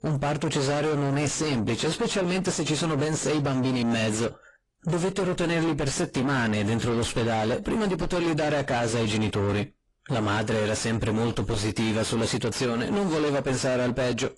un parto cesareo non è semplice, specialmente se ci sono ben sei bambini in mezzo. Dovettero tenerli per settimane dentro l'ospedale prima di poterli dare a casa ai genitori. La madre era sempre molto positiva sulla situazione, non voleva pensare al peggio.